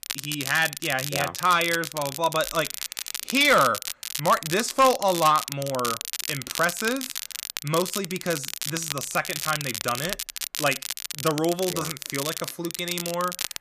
he had yeah he yeah. had tires blah blah blah. but like here Mar- this felt a lot more impressive mostly because this is the second time they've done it like the roval yeah. doesn't feel like a fluke anymore